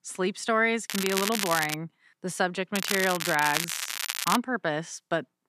sleep stories can be a little boring the subject material drags on purpose but